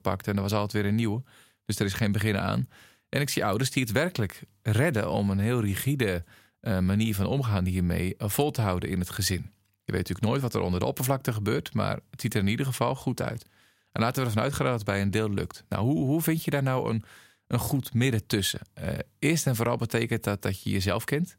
en er was altijd weer een nieuwe. Dus er is geen begin aan. En ik zie ouders die het werkelijk redden om een heel rigide uh, manier van omgaan hiermee uh, vol te houden in het gezin. Je weet natuurlijk nooit wat er onder de oppervlakte gebeurt, maar het ziet er in ieder geval goed uit. En laten we ervan uitgaan dat het bij een deel lukt. Nou, hoe, hoe vind je daar nou een, een goed midden tussen? Uh, eerst en vooral betekent dat dat je jezelf kent.